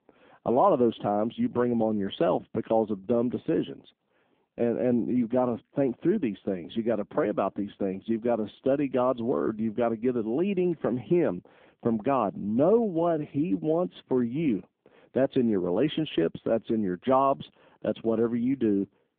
A lot of those times you bring them on yourself because of dumb decisions. And, and you've got to think through these things. You've got to pray about these things. You've got to study God's word. You've got to get a leading from Him, from God. Know what He wants for you. That's in your relationships, that's in your jobs, that's whatever you do.